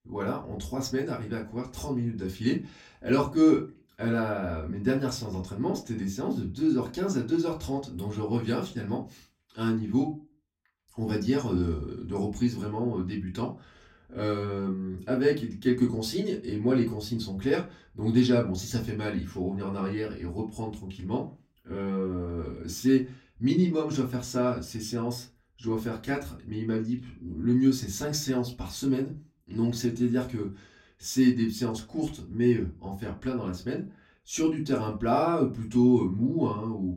Voilà, en 3 semaines, arriver à courir 30 minutes d'affilée. Alors que, à la, mes dernières séances d'entraînement, c'était des séances de 2h15 à 2h30. Donc, je reviens finalement à un niveau, on va dire, de, de reprise vraiment débutant. Euh, avec quelques consignes. Et moi, les consignes sont claires. Donc, déjà, bon, si ça fait mal, il faut revenir en arrière et reprendre tranquillement. Euh, c'est minimum, je dois faire ça, ces séances. Je dois faire quatre, mais il m'a dit le mieux c'est cinq séances par semaine. Donc c'est à dire que c'est des séances courtes, mais en faire plein dans la semaine sur du terrain plat, plutôt mou, hein, ou